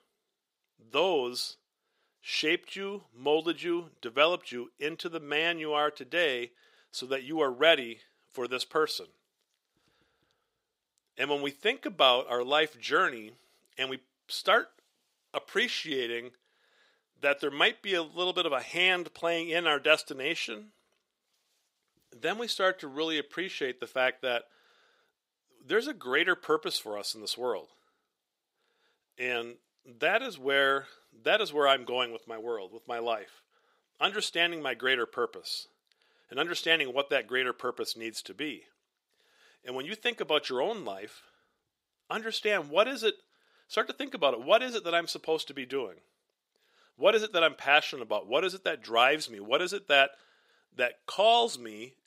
those shaped you, molded you, developed you into the man you are today so that you are ready for this person. And when we think about our life journey and we start appreciating that there might be a little bit of a hand playing in our destination, then we start to really appreciate the fact that. There's a greater purpose for us in this world. And that is where that is where I'm going with my world, with my life, understanding my greater purpose and understanding what that greater purpose needs to be. And when you think about your own life, understand what is it start to think about it. What is it that I'm supposed to be doing? What is it that I'm passionate about? What is it that drives me? What is it that that calls me